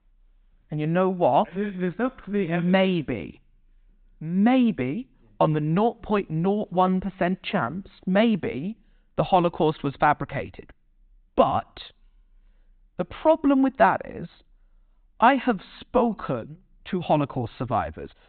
And you know what? Maybe, maybe on the 0.01% chance, maybe the Holocaust was fabricated. But the problem with that is, I have spoken to Holocaust survivors.